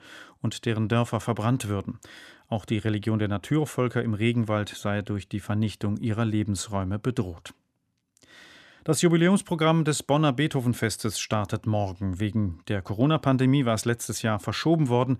und deren Dörfer verbrannt würden. Auch die Religion der Naturvölker im Regenwald sei durch die Vernichtung ihrer Lebensräume bedroht. Das Jubiläumsprogramm des Bonner beethoven startet morgen. Wegen der Corona-Pandemie war es letztes Jahr verschoben worden.